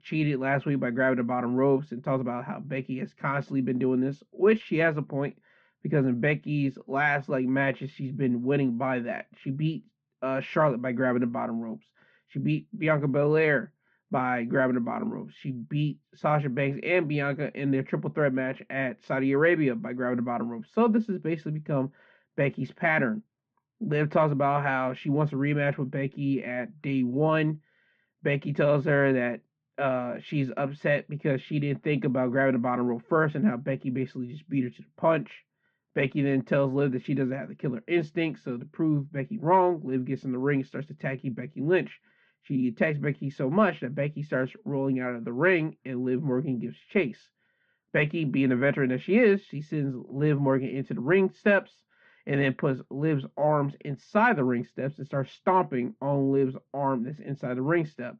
cheated last week by grabbing the bottom ropes, and talks about how Becky has constantly been doing this. Which she has a point, because in Becky's last like matches, she's been winning by that. She beat uh, Charlotte by grabbing the bottom ropes. She beat Bianca Belair by grabbing the bottom ropes. She beat Sasha Banks and Bianca in their triple threat match at Saudi Arabia by grabbing the bottom ropes. So this has basically become Becky's pattern. Liv talks about how she wants a rematch with Becky at day one. Becky tells her that uh, she's upset because she didn't think about grabbing the bottom roll first, and how Becky basically just beat her to the punch. Becky then tells Liv that she doesn't have the killer instinct. So to prove Becky wrong, Liv gets in the ring and starts attacking Becky Lynch. She attacks Becky so much that Becky starts rolling out of the ring, and Liv Morgan gives chase. Becky, being the veteran that she is, she sends Liv Morgan into the ring steps. And then puts Liv's arms inside the ring steps and starts stomping on Liv's arm that's inside the ring step.